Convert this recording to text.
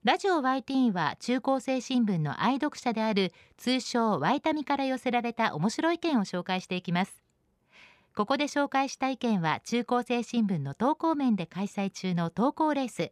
ラジオ y t ティは中高生新聞の愛読者である通称ワイタミから寄せられた面白い件を紹介していきますここで紹介した意見は中高生新聞の投稿面で開催中の投稿レース